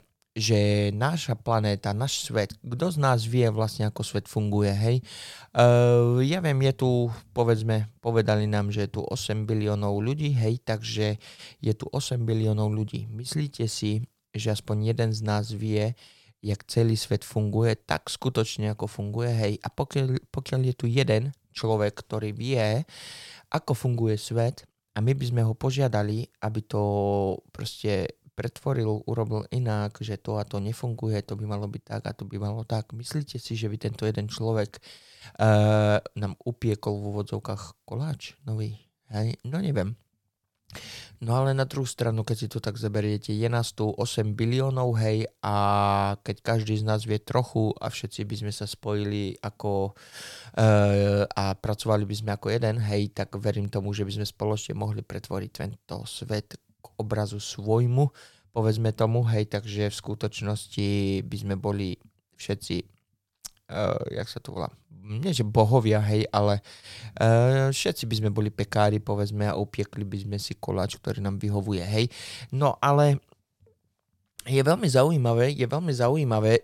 že naša planéta, náš svet, kto z nás vie vlastne, ako svet funguje, hej? Uh, ja viem, je tu, povedzme, povedali nám, že je tu 8 biliónov ľudí, hej, takže je tu 8 biliónov ľudí. Myslíte si, že aspoň jeden z nás vie, jak celý svet funguje tak skutočne, ako funguje, hej? A pokiaľ, pokiaľ je tu jeden človek, ktorý vie, ako funguje svet, a my by sme ho požiadali, aby to proste pretvoril, urobil inak, že to a to nefunguje, to by malo byť tak a to by malo tak. Myslíte si, že by tento jeden človek uh, nám upiekol v úvodzovkách koláč nový hej, no neviem. No ale na druhú stranu, keď si to tak zaberiete, je nás tu 8 biliónov, hej a keď každý z nás vie trochu a všetci by sme sa spojili ako uh, a pracovali by sme ako jeden hej, tak verím tomu, že by sme spoločne mohli pretvoriť tento svet obrazu svojmu, povedzme tomu, hej, takže v skutočnosti by sme boli všetci, uh, jak sa to volá, nie že bohovia, hej, ale uh, všetci by sme boli pekári, povedzme, a upiekli by sme si koláč, ktorý nám vyhovuje, hej. No ale je veľmi zaujímavé, je veľmi zaujímavé,